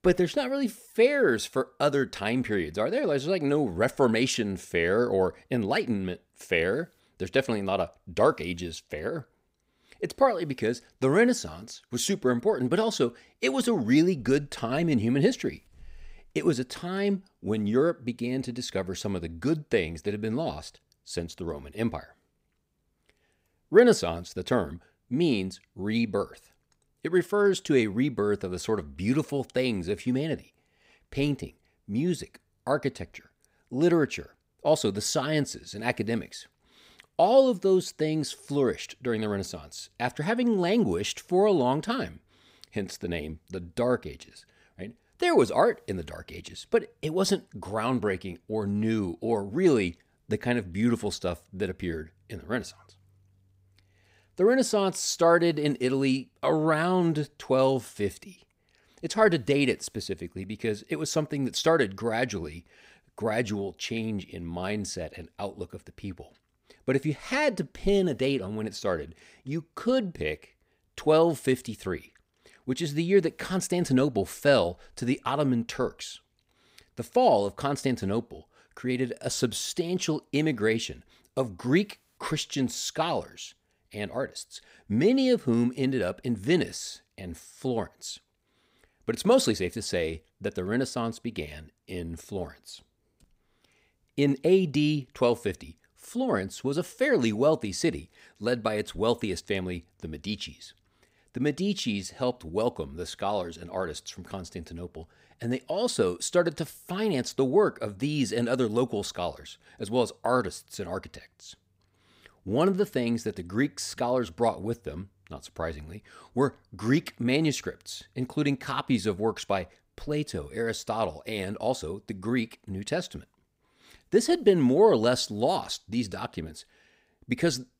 But there's not really fairs for other time periods, are there? There's like no Reformation fair or Enlightenment fair. There's definitely not a Dark Ages fair. It's partly because the Renaissance was super important, but also it was a really good time in human history. It was a time when Europe began to discover some of the good things that had been lost since the Roman Empire. Renaissance, the term, means rebirth. It refers to a rebirth of the sort of beautiful things of humanity painting, music, architecture, literature, also the sciences and academics. All of those things flourished during the Renaissance after having languished for a long time, hence the name the Dark Ages. There was art in the Dark Ages, but it wasn't groundbreaking or new or really the kind of beautiful stuff that appeared in the Renaissance. The Renaissance started in Italy around 1250. It's hard to date it specifically because it was something that started gradually, gradual change in mindset and outlook of the people. But if you had to pin a date on when it started, you could pick 1253. Which is the year that Constantinople fell to the Ottoman Turks. The fall of Constantinople created a substantial immigration of Greek Christian scholars and artists, many of whom ended up in Venice and Florence. But it's mostly safe to say that the Renaissance began in Florence. In AD 1250, Florence was a fairly wealthy city, led by its wealthiest family, the Medicis. The Medicis helped welcome the scholars and artists from Constantinople, and they also started to finance the work of these and other local scholars, as well as artists and architects. One of the things that the Greek scholars brought with them, not surprisingly, were Greek manuscripts, including copies of works by Plato, Aristotle, and also the Greek New Testament. This had been more or less lost, these documents. Because